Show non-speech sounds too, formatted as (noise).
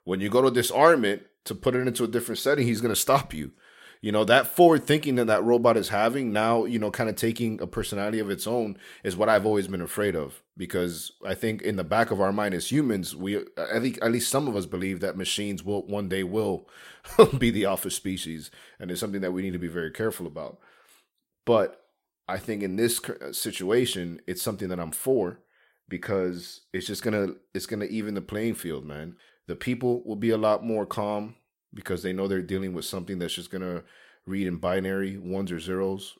When you go to disarm it to put it into a different setting, he's going to stop you. You know that forward thinking that that robot is having now. You know, kind of taking a personality of its own is what I've always been afraid of because I think in the back of our mind as humans, we I think at least some of us believe that machines will one day will (laughs) be the office species, and it's something that we need to be very careful about. But. I think in this situation, it's something that I'm for, because it's just gonna it's gonna even the playing field, man. The people will be a lot more calm because they know they're dealing with something that's just gonna read in binary ones or zeros,